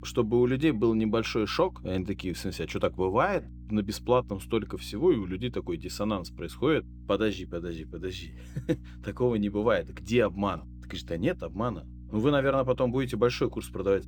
чтобы у людей был небольшой шок, они такие в смысле, а что так бывает на бесплатном столько всего, и у людей такой диссонанс происходит. Подожди, подожди, подожди, такого не бывает. Где обман? Ты говоришь, да нет обмана. Ну, вы, наверное, потом будете большой курс